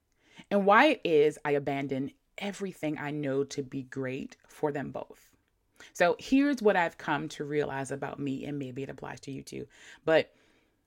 and why it is i abandon everything i know to be great for them both so here's what i've come to realize about me and maybe it applies to you too but